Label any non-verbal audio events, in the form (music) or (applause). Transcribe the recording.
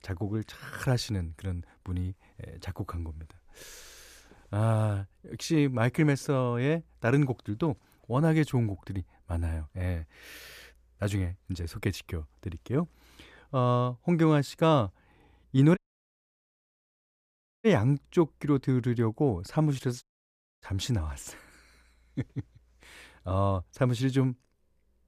작곡을 잘 하시는 그런 분이 작곡한 겁니다. 아, 역시 마이클 메서의 다른 곡들도 워낙에 좋은 곡들이 많아요. 예. 나중에, 이제, 소개시켜 드릴게요. 어, 홍경아씨가 이 노래 양쪽귀로 들으려고 사무실에서 잠시 나왔어. (laughs) 어, 사무실이 좀